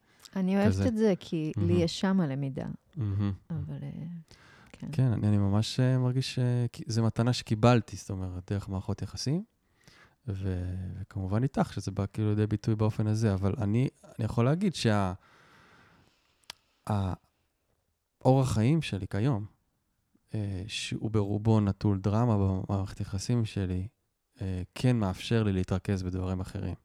אני אוהבת כזה. את זה, כי mm-hmm. לי יש שם למידה, mm-hmm. אבל mm-hmm. כן. כן, אני, אני ממש מרגיש, זה מתנה שקיבלתי, זאת אומרת, דרך מערכות יחסים. ו... וכמובן איתך שזה בא כאילו לידי ביטוי באופן הזה, אבל אני, אני יכול להגיד שה שהאורח חיים שלי כיום, אה, שהוא ברובו נטול דרמה במערכת היחסים שלי, אה, כן מאפשר לי להתרכז בדברים אחרים.